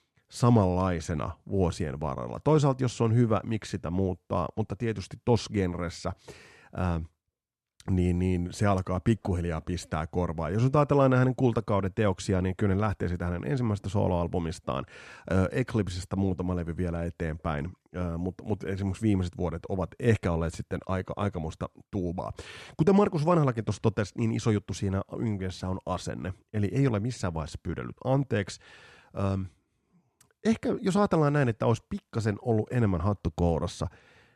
samanlaisena vuosien varrella. Toisaalta, jos se on hyvä, miksi sitä muuttaa, mutta tietysti tosgenressä niin, niin se alkaa pikkuhiljaa pistää korvaa. Jos nyt ajatellaan hänen kultakauden teoksia, niin kyllä ne lähtee sitten hänen ensimmäisestä soloalbumistaan, Eclipseistä muutama levy vielä eteenpäin, mutta mut esimerkiksi viimeiset vuodet ovat ehkä olleet sitten aika, aika musta tuubaa. Kuten Markus Vanhallakin tuossa totesi, niin iso juttu siinä yngessä on asenne. Eli ei ole missään vaiheessa pyydellyt, anteeksi, Ö, ehkä jos ajatellaan näin, että olisi pikkasen ollut enemmän hattukoorassa,